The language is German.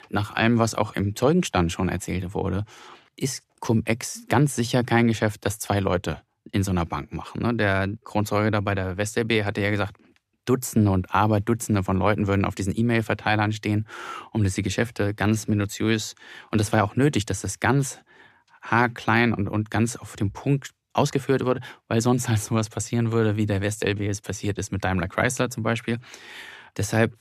nach allem, was auch im Zeugenstand schon erzählt wurde, ist Cum-Ex ganz sicher kein Geschäft, das zwei Leute in so einer Bank machen. Der Kronzeuge da bei der WestLB hatte ja gesagt, Dutzende und Aber-Dutzende von Leuten würden auf diesen E-Mail-Verteilern stehen, um dass die Geschäfte ganz minutiös, und das war ja auch nötig, dass das ganz haarklein und, und ganz auf den Punkt ausgeführt wurde, weil sonst halt sowas passieren würde, wie der WestLB es passiert ist mit Daimler Chrysler zum Beispiel. Deshalb